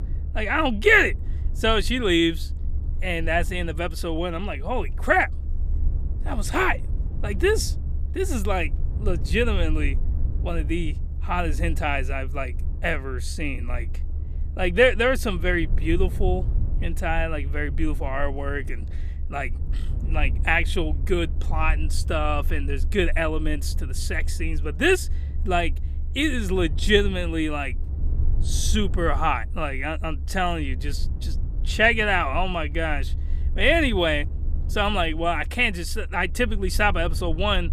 Like, I don't get it." So she leaves, and that's the end of episode one. I'm like, "Holy crap, that was hot! Like this, this is like legitimately one of the hottest hentais I've like ever seen. Like, like there there are some very beautiful hentai, like very beautiful artwork and." Like, like actual good plot and stuff, and there's good elements to the sex scenes. But this, like, it is legitimately like super hot. Like, I- I'm telling you, just, just check it out. Oh my gosh. But anyway, so I'm like, well, I can't just. I typically stop at episode one